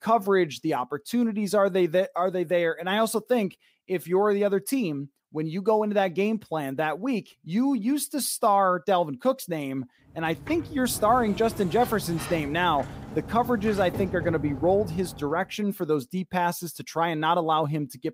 coverage the opportunities are they that are they there and i also think if you're the other team when you go into that game plan that week you used to star delvin cook's name and i think you're starring justin jefferson's name now the coverages i think are going to be rolled his direction for those deep passes to try and not allow him to